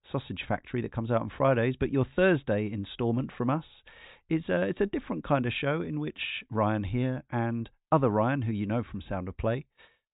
Sausage Factory that comes out on Fridays. But your Thursday instalment from us is a, it's a different kind of show in which Ryan here and other Ryan, who you know from Sound of Play,